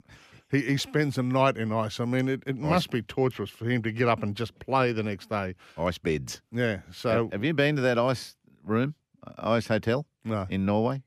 he, he spends a night in ice i mean it, it must be torturous for him to get up and just play the next day ice beds yeah so have, have you been to that ice room ice hotel no. in norway